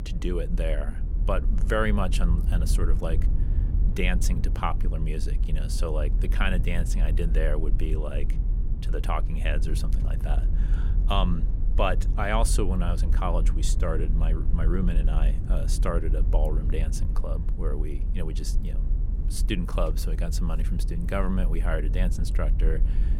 to do it there but very much on, on a sort of like dancing to popular music you know so like the kind of dancing i did there would be like to the Talking Heads or something like that, um, but I also, when I was in college, we started my my roommate and I uh, started a ballroom dancing club where we, you know, we just you know, student club. So we got some money from student government. We hired a dance instructor,